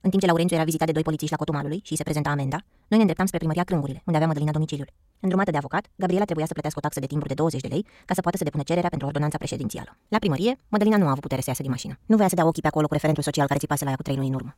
În timp ce Laurențiu era vizitat de doi polițiști la Cotumalului și îi se prezenta amenda, noi ne îndreptam spre primăria Crângurile, unde avea Mădălina domiciliul. Îndrumată de avocat, Gabriela trebuia să plătească o taxă de timbru de 20 de lei ca să poată să depună cererea pentru ordonanța președințială. La primărie, Mădălina nu a avut putere să iasă din mașină. Nu voia să dea ochii pe acolo cu referentul social care țipase la ea cu trei luni în urmă.